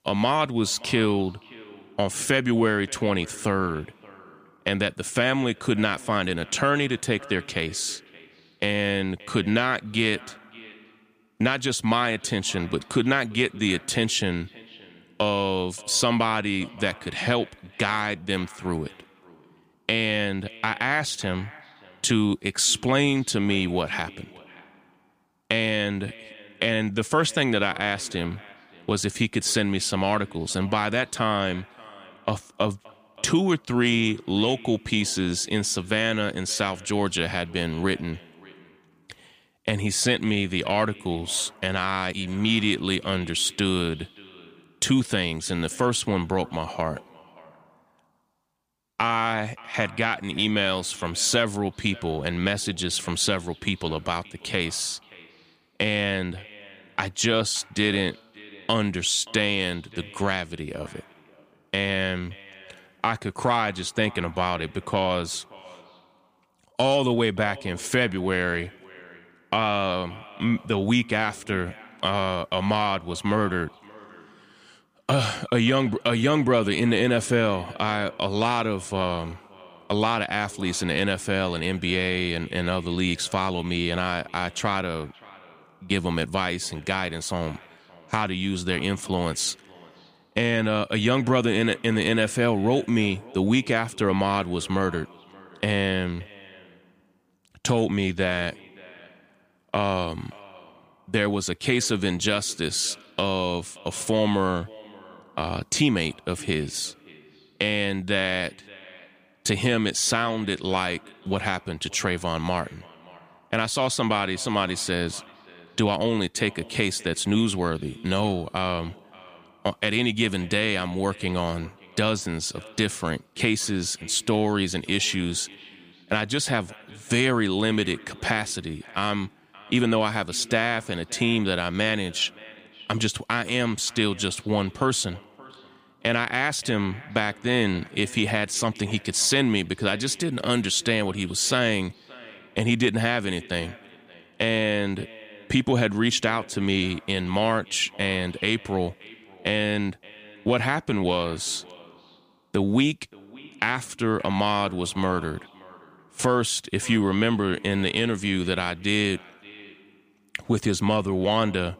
Ahmad was killed on February 23rd, and that the family could not find an attorney to take their case and could not get not just my attention, but could not get the attention of somebody that could help guide them through it and i asked him to explain to me what happened and and the first thing that i asked him was if he could send me some articles and by that time of, of two or three local pieces in savannah in south georgia had been written and he sent me the articles and i immediately understood Two things, and the first one broke my heart. I had gotten emails from several people and messages from several people about the case, and I just didn't understand the gravity of it. And I could cry just thinking about it because all the way back in February, uh, the week after uh, Ahmad was murdered. Uh, a young a young brother in the NFL. I, a lot of um, a lot of athletes in the NFL and NBA and, and other leagues follow me, and I I try to give them advice and guidance on how to use their influence. And uh, a young brother in, in the NFL wrote me the week after Ahmad was murdered, and told me that um, there was a case of injustice of a former. Uh, teammate of his, and that to him it sounded like what happened to trayvon martin and I saw somebody somebody says, Do I only take a case that 's newsworthy? no um, at any given day i 'm working on dozens of different cases and stories and issues, and I just have very limited capacity i 'm even though I have a staff and a team that I manage. I'm just, I am still just one person. And I asked him back then if he had something he could send me because I just didn't understand what he was saying and he didn't have anything. And people had reached out to me in March and April. And what happened was the week after Ahmad was murdered, first, if you remember in the interview that I did with his mother, Wanda.